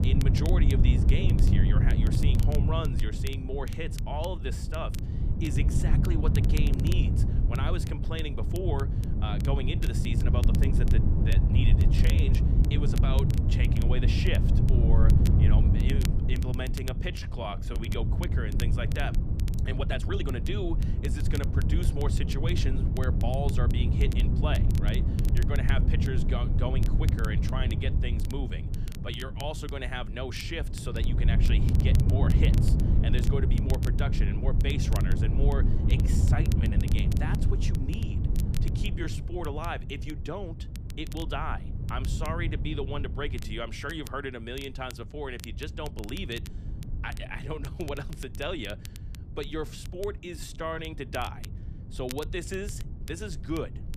in majority of these games here. You're ha- you're seeing home runs. You're seeing more hits. All of this stuff is exactly what the game needs. When I was complaining before uh, going into the season about the things that the, that needed to change, it was about taking away the shift or you know Im- implementing a pitch clock so we go quicker and things like that. And what that's really going to do is it's going to produce more situations where balls are being hit in play, right? You're going to have pitchers go- going quicker and trying to get things moving, but you're also going to have no shift so that you can actually get more hits. And there's going to be more production and more base runners and more excitement in the game. That's what you need to keep your sport alive. If you don't, it will die. I'm sorry to be the one to break it to you. I'm sure you've heard it a million times before. And if you just don't believe it, I, I don't know what else to tell you. But your sport is starting to die. So, what this is, this is good.